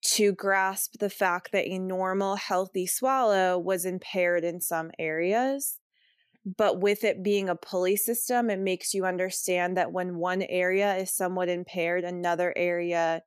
to grasp the fact that a normal healthy swallow was impaired in some areas but with it being a pulley system it makes you understand that when one area is somewhat impaired another area